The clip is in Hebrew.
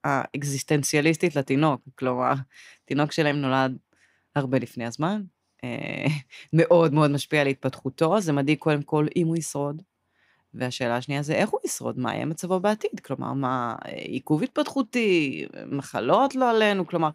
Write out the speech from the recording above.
האקזיסטנציאליסטית לתינוק, כלומר, תינוק שלהם נולד הרבה לפני הזמן, מאוד מאוד משפיע על התפתחותו, זה מדאיג קודם כל אם הוא ישרוד. והשאלה השנייה זה איך הוא ישרוד, מה יהיה מצבו בעתיד, כלומר, מה עיכוב התפתחותי, מחלות לא עלינו, כלומר,